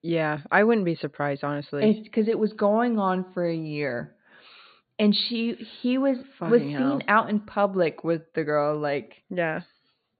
yeah, I wouldn't be surprised honestly, because it was going on for a year, and she, he was oh, was hell. seen out in public with the girl, like yeah,